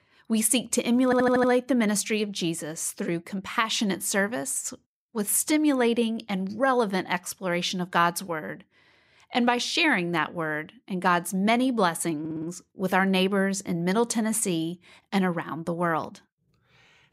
We seek to emulate the ministry of Jesus through compassionate service. With stimulating and relevant exploration of God's Word, and by sharing that Word and God's many blessings with our neighbors in Middle Tennessee and around the world.